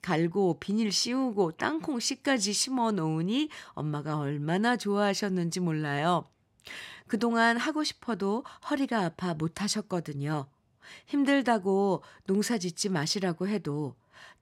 갈고 비닐 씌우고 땅콩 씨까지 심어 놓으니 엄마가 얼마나 좋아하셨는지 몰라요. 그동안 하고 싶어도 허리가 아파 못 하셨거든요. 힘들다고 농사 짓지 마시라고 해도